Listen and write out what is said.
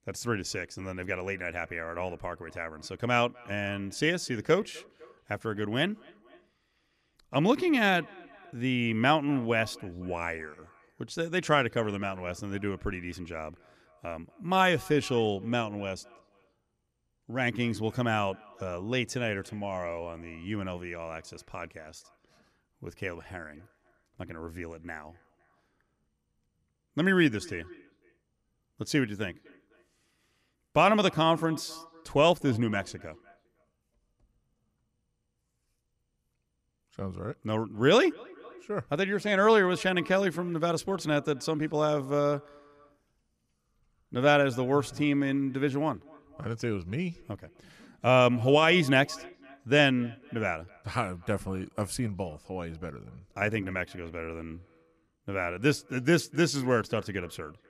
That's three to six. And then they've got a late night happy hour at all the Parkway Taverns. So come out and see us, see the coach after a good win. I'm looking at the Mountain West Wire, which they, they try to cover the Mountain West and they do a pretty decent job. Um, my official Mountain West. Rankings will come out uh, late tonight or tomorrow on the UNLV All Access podcast with Caleb Herring. I'm not going to reveal it now. Let me read this to you. Let's see what you think. Bottom of the conference, 12th is New Mexico. Sounds right. No, really? Sure. I thought you were saying earlier with Shannon Kelly from Nevada Sportsnet that some people have uh, Nevada is the worst team in Division One. I didn't say it was me. Okay, um, Hawaii's next, then Nevada. I definitely, I've seen both. Hawaii's better than. I think New Mexico's better than Nevada. This, this, this is where it starts to get absurd.